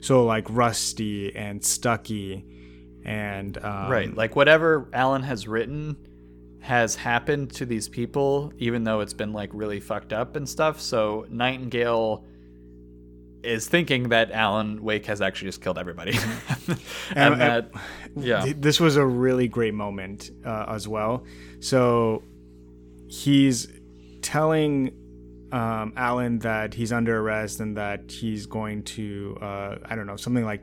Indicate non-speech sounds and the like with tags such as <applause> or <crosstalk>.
So like Rusty and Stucky, and um, right, like whatever Alan has written has happened to these people, even though it's been like really fucked up and stuff. So Nightingale is thinking that Alan Wake has actually just killed everybody, <laughs> and I'm, I'm, that yeah, th- this was a really great moment uh, as well. So he's telling um, Alan that he's under arrest and that he's going to uh, I don't know something